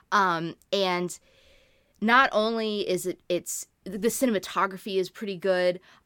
um, and not only is it it's the cinematography is pretty good,